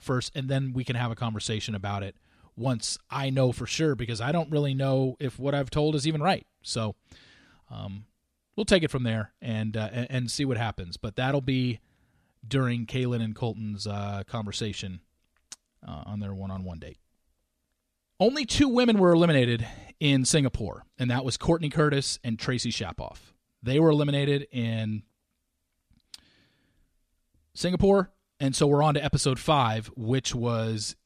first, and then we can have a conversation about it once I know for sure, because I don't really know if what I've told is even right. So um, we'll take it from there and uh, and see what happens. But that'll be during Kalen and Colton's uh, conversation uh, on their one-on-one date only two women were eliminated in singapore and that was courtney curtis and tracy shapoff they were eliminated in singapore and so we're on to episode five which was